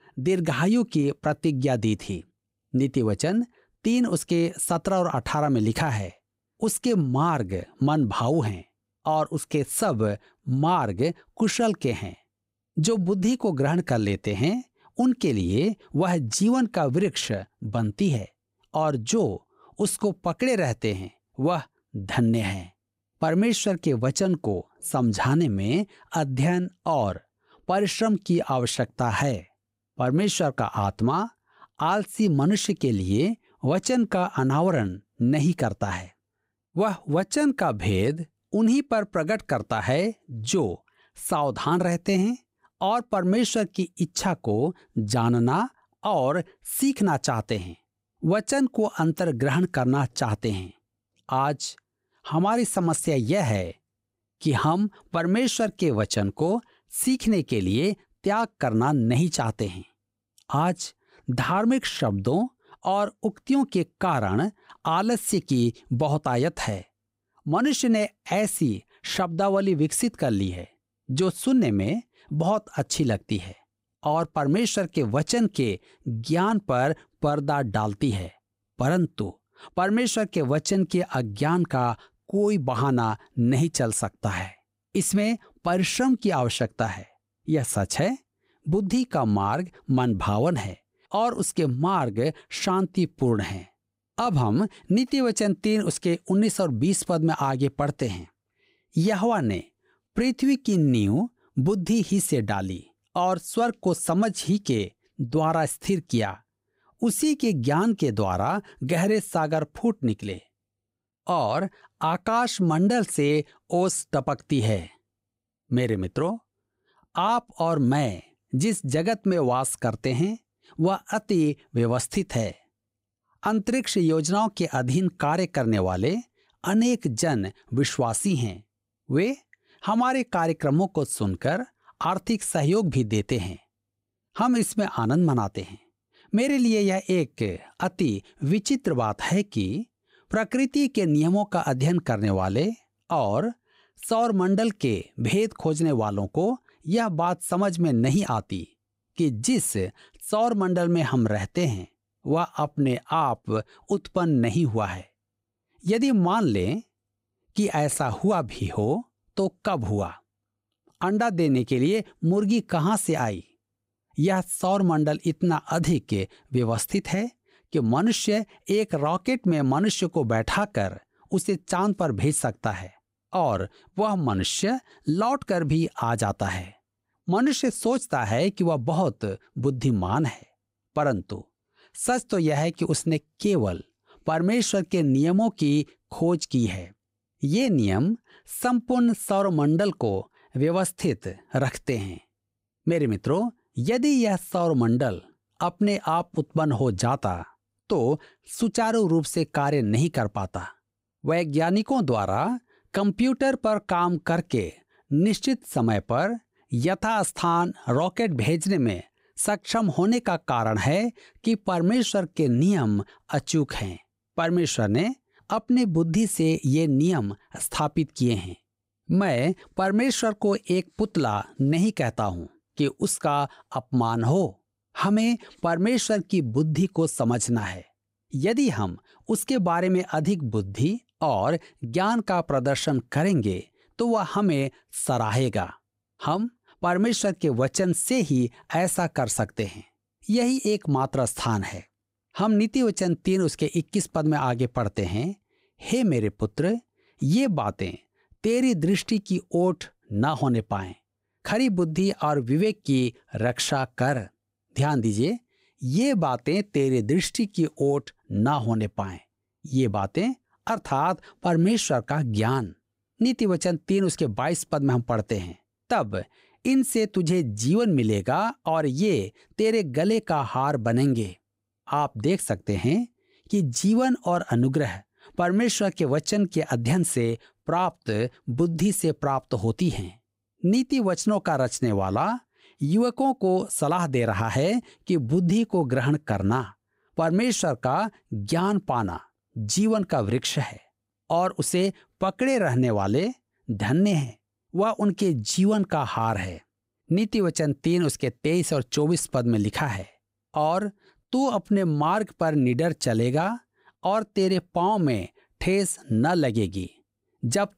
दीर्घायु की प्रतिज्ञा दी थी वचन तीन उसके सत्रह और अठारह में लिखा है उसके मार्ग मन भाव हैं और उसके सब मार्ग कुशल के हैं जो बुद्धि को ग्रहण कर लेते हैं उनके लिए वह जीवन का वृक्ष बनती है और जो उसको पकड़े रहते हैं वह धन्य है परमेश्वर के वचन को समझाने में अध्ययन और परिश्रम की आवश्यकता है परमेश्वर का आत्मा आलसी मनुष्य के लिए वचन का अनावरण नहीं करता है वह वचन का भेद उन्हीं पर प्रकट करता है जो सावधान रहते हैं और परमेश्वर की इच्छा को जानना और सीखना चाहते हैं वचन को अंतर्ग्रहण करना चाहते हैं आज हमारी समस्या यह है कि हम परमेश्वर के वचन को सीखने के लिए त्याग करना नहीं चाहते हैं आज धार्मिक शब्दों और उक्तियों के कारण आलस्य की बहुतायत है मनुष्य ने ऐसी शब्दावली विकसित कर ली है जो सुनने में बहुत अच्छी लगती है और परमेश्वर के वचन के ज्ञान पर पर्दा डालती है परंतु परमेश्वर के वचन के अज्ञान का कोई बहाना नहीं चल सकता है इसमें परिश्रम की आवश्यकता है यह सच है बुद्धि का मार्ग मन भावन है और उसके मार्ग शांतिपूर्ण हैं। अब हम नित्य वचन तीन उसके उन्नीस और बीस पद में आगे पढ़ते हैं यहवा ने पृथ्वी की नींव बुद्धि ही से डाली और स्वर्ग को समझ ही के द्वारा स्थिर किया उसी के ज्ञान के द्वारा गहरे सागर फूट निकले और आकाश मंडल से ओस टपकती है मेरे मित्रों आप और मैं जिस जगत में वास करते हैं वह अति व्यवस्थित है अंतरिक्ष योजनाओं के अधीन कार्य करने वाले अनेक जन विश्वासी हैं वे हमारे कार्यक्रमों को सुनकर आर्थिक सहयोग भी देते हैं हम इसमें आनंद मनाते हैं मेरे लिए यह एक अति विचित्र बात है कि प्रकृति के नियमों का अध्ययन करने वाले और सौर मंडल के भेद खोजने वालों को यह बात समझ में नहीं आती कि जिस सौर मंडल में हम रहते हैं वह अपने आप उत्पन्न नहीं हुआ है यदि मान लें कि ऐसा हुआ भी हो तो कब हुआ अंडा देने के लिए मुर्गी कहां से आई यह सौर मंडल इतना अधिक व्यवस्थित है कि मनुष्य एक रॉकेट में मनुष्य को बैठाकर उसे चांद पर भेज सकता है और वह मनुष्य लौटकर भी आ जाता है मनुष्य सोचता है कि वह बहुत बुद्धिमान है परंतु सच तो यह है कि उसने केवल परमेश्वर के नियमों की खोज की है ये नियम संपूर्ण सौरमंडल को व्यवस्थित रखते हैं मेरे मित्रों यदि यह सौर मंडल अपने आप उत्पन्न हो जाता तो सुचारू रूप से कार्य नहीं कर पाता वैज्ञानिकों द्वारा कंप्यूटर पर काम करके निश्चित समय पर यथास्थान रॉकेट भेजने में सक्षम होने का कारण है कि परमेश्वर के नियम अचूक हैं परमेश्वर ने अपनी बुद्धि से यह नियम स्थापित किए हैं मैं परमेश्वर को एक पुतला नहीं कहता हूं कि उसका अपमान हो हमें परमेश्वर की बुद्धि को समझना है यदि हम उसके बारे में अधिक बुद्धि और ज्ञान का प्रदर्शन करेंगे तो वह हमें सराहेगा हम परमेश्वर के वचन से ही ऐसा कर सकते हैं यही एकमात्र स्थान है हम वचन तीन उसके 21 पद में आगे पढ़ते हैं हे hey, मेरे पुत्र ये बातें तेरी दृष्टि की ओट ना होने पाए खरी बुद्धि और विवेक की रक्षा कर ध्यान दीजिए ये बातें तेरे दृष्टि की ओट ना होने पाए ये बातें अर्थात परमेश्वर का ज्ञान नीति वचन तीन उसके बाईस पद में हम पढ़ते हैं तब इनसे तुझे जीवन मिलेगा और ये तेरे गले का हार बनेंगे आप देख सकते हैं कि जीवन और अनुग्रह परमेश्वर के वचन के अध्ययन से प्राप्त बुद्धि से प्राप्त होती हैं। नीति वचनों का रचने वाला युवकों को सलाह दे रहा है कि बुद्धि को ग्रहण करना परमेश्वर का ज्ञान पाना जीवन का वृक्ष है और उसे पकड़े रहने वाले धन्य हैं वह उनके जीवन का हार है नीति वचन तीन उसके तेईस और चौबीस पद में लिखा है और तू अपने मार्ग पर निडर चलेगा और तेरे पांव में ठेस न लगेगी जब